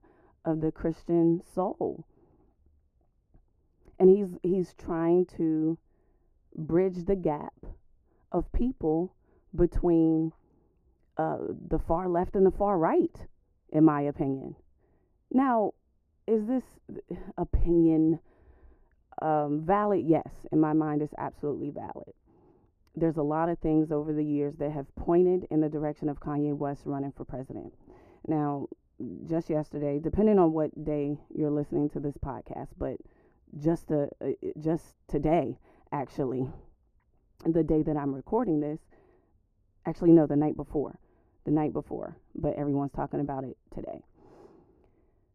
of the Christian soul. And he's he's trying to bridge the gap of people between uh the far left and the far right, in my opinion, now is this opinion um valid? Yes, in my mind, it's absolutely valid. There's a lot of things over the years that have pointed in the direction of Kanye West running for president now, just yesterday, depending on what day you're listening to this podcast, but just to, uh just today, actually, the day that I'm recording this actually no the night before the night before but everyone's talking about it today